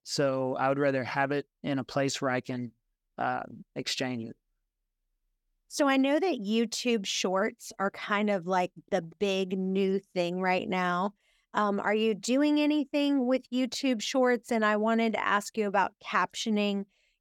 So I would rather have it in a place where I can uh, exchange it. So I know that YouTube Shorts are kind of like the big new thing right now. Um, are you doing anything with youtube shorts and i wanted to ask you about captioning